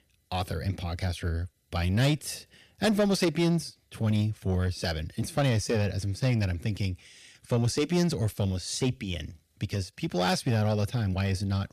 author and podcaster by night, and FOMO Sapiens 24 7. It's funny I say that as I'm saying that, I'm thinking FOMO Sapiens or FOMO Sapien because people ask me that all the time why is it not